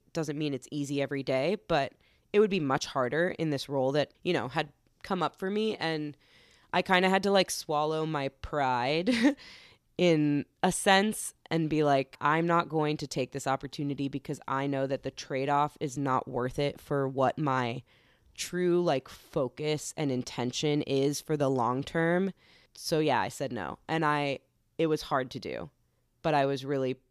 doesn't mean it's easy every day but it would be much harder in this role that you know had come up for me and I kind of had to like swallow my pride in a sense and be like I'm not going to take this opportunity because I know that the trade-off is not worth it for what my true like focus and intention is for the long term. So yeah, I said no, and I it was hard to do, but I was really